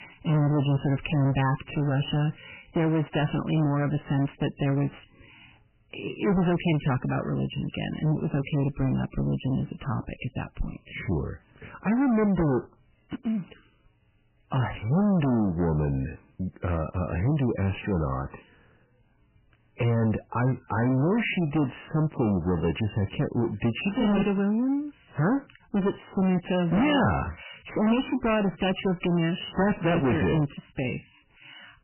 and religion sort of came back to Russia, there was definitely more of a sense that there was, it was okay to talk about religion again and it was okay to bring up religion as a topic at that point. Sure. I remember a Hindu woman, uh, a Hindu astronaut. And I I know she did something religious. I can't—did she bring Sunita like, Williams? Huh? Was it Sunita Williams? Yeah. She, I know she brought a statue of Ganesh that, that was it. into space.